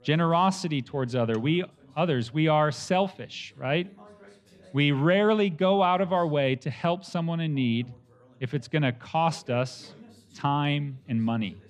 generosity towards other. we others we are selfish, right? We rarely go out of our way to help someone in need if it's going to cost us time and money.